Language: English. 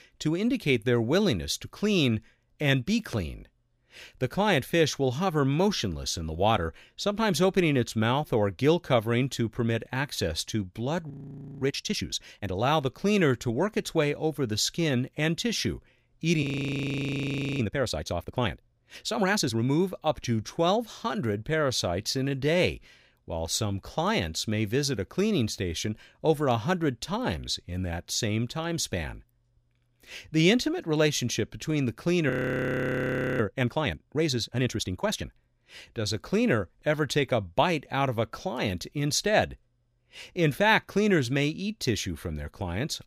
to indicate their willingness to clean and be clean. The client fish will hover motionless in the water, sometimes opening its mouth or gill covering to permit access to blood rich tissues and allow the cleaner to work its way over the skin and tissue, eating the parasites off the client some rasses remove up to 1200 parasites in a day while some clients may visit a cleaning station over 100 times in that same time span. the intimate relationship between the cleaner and client raises an interesting question does a cleaner ever take a bite out of a client instead in fact cleaners may eat tissue from their clients